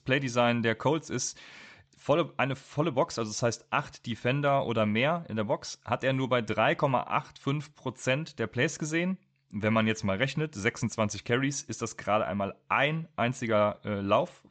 Playdesign der Colts ist. Volle, eine volle Box, also das heißt acht Defender oder mehr in der Box, hat er nur bei 3,85 Prozent der Plays gesehen. Wenn man jetzt mal rechnet, 26 Carries ist das gerade einmal ein einziger äh, Lauf,